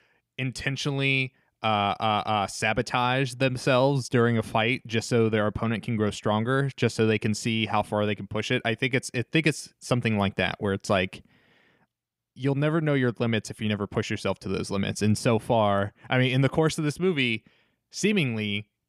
intentionally. Uh, uh, uh, sabotage themselves during a fight just so their opponent can grow stronger, just so they can see how far they can push it. I think it's, I think it's something like that, where it's like you'll never know your limits if you never push yourself to those limits. And so far, I mean, in the course of this movie, seemingly